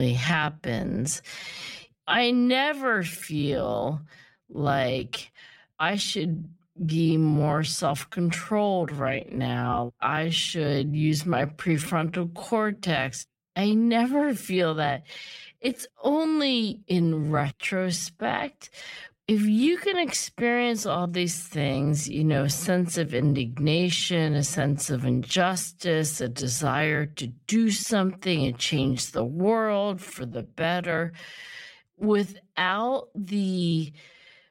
happens, I never feel like I should be more self-controlled right now. I should use my prefrontal cortex. I never feel that. It's only in retrospect. If you can experience all these things, you know, a sense of indignation, a sense of injustice, a desire to do something and change the world for the better, without the